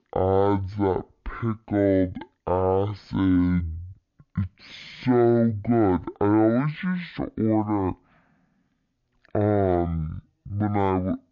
adds that pickled acid. It's so good. I always used to order um, when I would